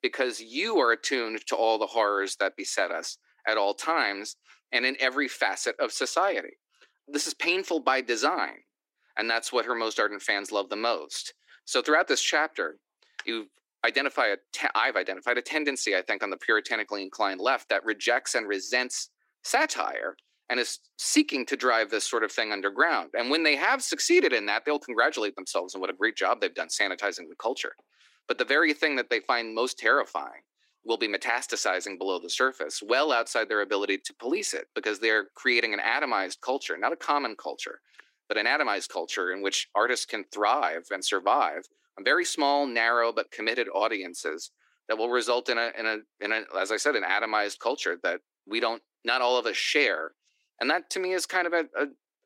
because you are attuned to all the horrors that beset us at all times and in every facet of society. This is painful by design. And that's what her most ardent fans love the most. So, throughout this chapter, you identify a te- i've identified a tendency i think on the puritanically inclined left that rejects and resents satire and is seeking to drive this sort of thing underground and when they have succeeded in that they'll congratulate themselves on what a great job they've done sanitizing the culture but the very thing that they find most terrifying will be metastasizing below the surface well outside their ability to police it because they're creating an atomized culture not a common culture but an atomized culture in which artists can thrive and survive very small narrow but committed audiences that will result in a in a in a, as i said an atomized culture that we don't not all of us share and that to me is kind of a, a